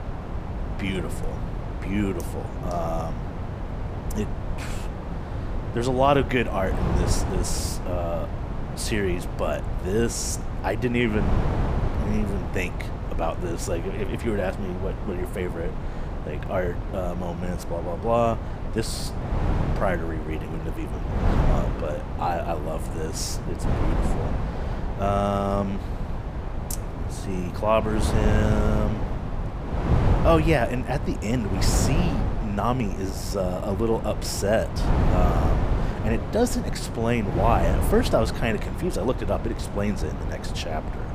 beautiful, beautiful. Um, it, pff, there's a lot of good art in this this uh, series, but this I didn't even, didn't even think about this. Like if, if you were to ask me what what are your favorite, like art uh, moments, blah blah blah. This prior to rereading wouldn't have even come up, but I I love this. It's beautiful. Um, Let's see he clobbers him oh yeah and at the end we see nami is uh, a little upset um, and it doesn't explain why and at first i was kind of confused i looked it up it explains it in the next chapter